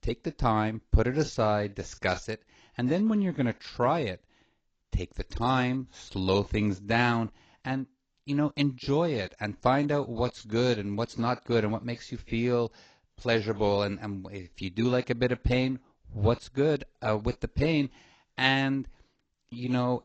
take the time put it aside discuss it and then when you're going to try it take the time slow things down and you know enjoy it and find out what's good and what's not good and what makes you feel Pleasurable, and, and if you do like a bit of pain, what's good uh, with the pain, and you know,